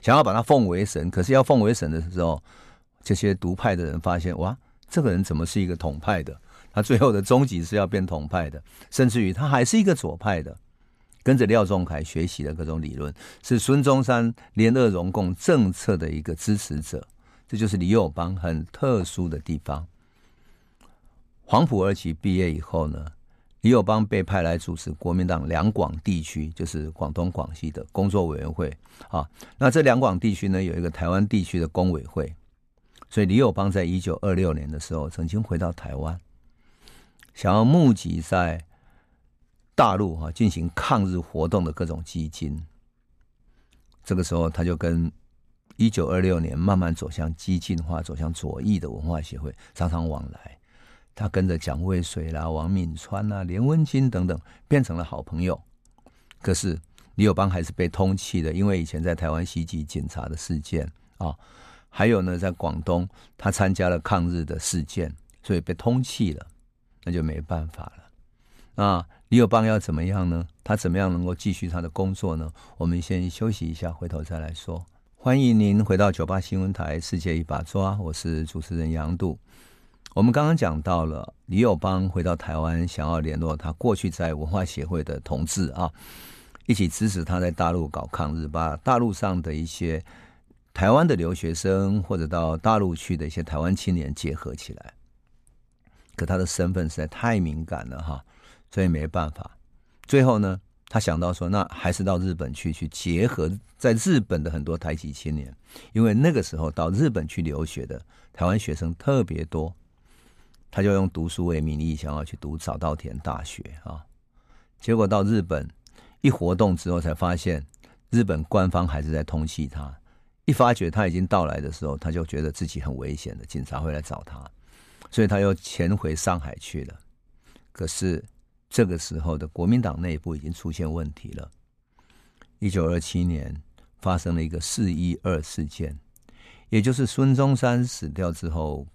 想要把他奉为神，可是要奉为神的时候，这些独派的人发现，哇，这个人怎么是一个统派的？他最后的终极是要变统派的，甚至于他还是一个左派的。跟着廖仲恺学习的各种理论，是孙中山联俄融共政策的一个支持者。这就是李友邦很特殊的地方。黄埔二期毕业以后呢，李友邦被派来主持国民党两广地区，就是广东、广西的工作委员会。啊，那这两广地区呢，有一个台湾地区的工委会，所以李友邦在一九二六年的时候，曾经回到台湾，想要募集在。大陆啊，进行抗日活动的各种基金，这个时候他就跟一九二六年慢慢走向激进化、走向左翼的文化协会常常往来，他跟着蒋渭水啦、啊、王敏川啊、连文金等等，变成了好朋友。可是李友邦还是被通气的，因为以前在台湾袭击警察的事件啊，还有呢，在广东他参加了抗日的事件，所以被通气了，那就没办法了。啊，李友邦要怎么样呢？他怎么样能够继续他的工作呢？我们先休息一下，回头再来说。欢迎您回到九八新闻台《世界一把抓》，我是主持人杨度。我们刚刚讲到了李友邦回到台湾，想要联络他过去在文化协会的同志啊，一起支持他在大陆搞抗日，把大陆上的一些台湾的留学生或者到大陆去的一些台湾青年结合起来。可他的身份实在太敏感了哈。啊所以没办法，最后呢，他想到说，那还是到日本去，去结合在日本的很多台籍青年，因为那个时候到日本去留学的台湾学生特别多，他就用读书为名义，想要去读早稻田大学啊。结果到日本一活动之后，才发现日本官方还是在通缉他。一发觉他已经到来的时候，他就觉得自己很危险的，警察会来找他，所以他又潜回上海去了。可是。这个时候的国民党内部已经出现问题了。一九二七年发生了一个“四一二”事件，也就是孙中山死掉之后